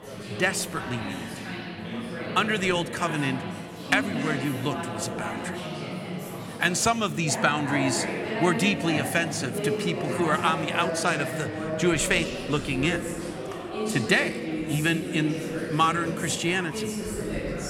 Desperately need. Under the Old Covenant, everywhere you looked was a boundary. And some of these boundaries were deeply offensive to people who are on the outside of the Jewish faith looking in. Today, even in modern Christianity,